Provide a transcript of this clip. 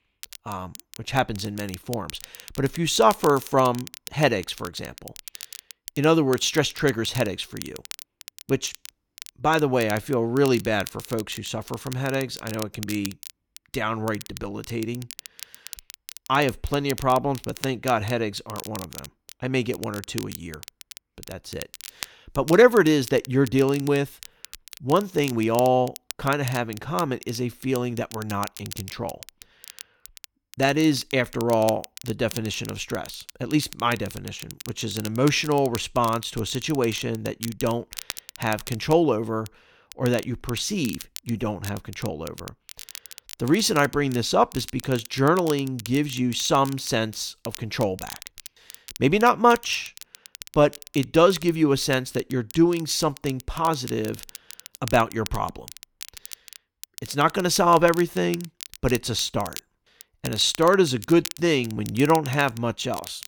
Um, which happens in many forms. But if you suffer from headaches, for example, in other words, stress triggers headaches for you, which, by the way, I feel really bad for folks who suffer from headaches. I know it can be downright debilitating. I have plenty of problems, but thank God headaches aren't one of them. I may get one or two a year, but that's it. But whatever it is that you're dealing with, one thing we all kind of have in common is a feeling that we're not in control. That is, after all, the definition of stress, at least my definition, which is an emotional response to a situation that you don't have control over or that you perceive you don't have control over. The reason I bring this up is because journaling gives you some sense of control back. Maybe not much, but it does give you a sense that you're doing something positive about your problem. It's not going to solve everything, but it's a start. And a start is a good thing when you don't have much else